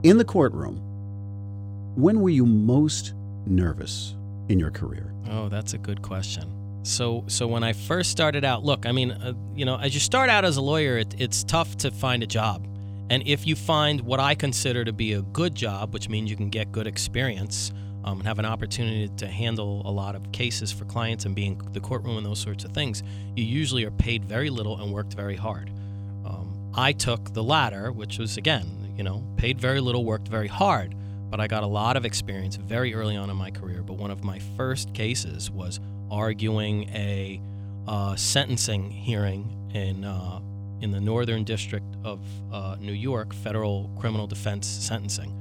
in the courtroom when were you most nervous in your career oh that's a good question so so when I first started out look I mean uh, you know as you start out as a lawyer it, it's tough to find a job and if you find what i consider to be a good job which means you can get good experience um, and have an opportunity to handle a lot of cases for clients and be in the courtroom and those sorts of things you usually are paid very little and worked very hard um, i took the latter which was again you know paid very little worked very hard but i got a lot of experience very early on in my career but one of my first cases was arguing a uh, sentencing hearing in uh, in the Northern District of uh, New York, federal criminal defense sentencing